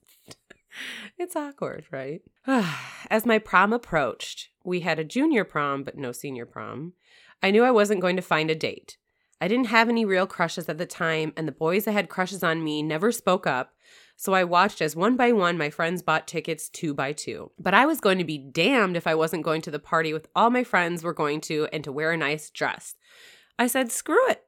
it's awkward, right? As my prom approached, we had a junior prom but no senior prom. I knew I wasn't going to find a date i didn't have any real crushes at the time and the boys that had crushes on me never spoke up so i watched as one by one my friends bought tickets two by two but i was going to be damned if i wasn't going to the party with all my friends were going to and to wear a nice dress i said screw it